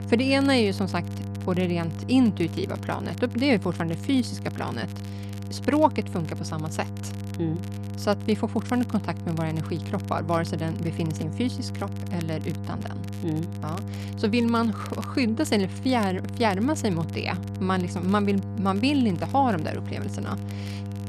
För det ena är ju som sagt på det rent intuitiva planet, det är ju fortfarande det fysiska planet, språket funkar på samma sätt. Mm. Så att vi får fortfarande kontakt med våra energikroppar, vare sig den befinner sig i en fysisk kropp eller utan den. Mm. Ja. Så vill man skydda sig eller fjärma sig mot det, man, liksom, man, vill, man vill inte ha de där upplevelserna.